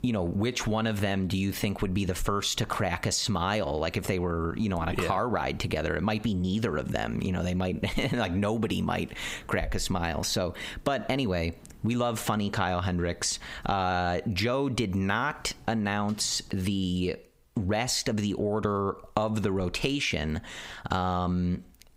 you know, which one of them do you think would be the first to crack a smile? Like if they were, you know, on a yeah. car ride together. It might be neither of them. You know, they might like nobody might crack a smile. So but anyway we love funny Kyle Hendricks uh, Joe did not announce the rest of the order of the rotation um,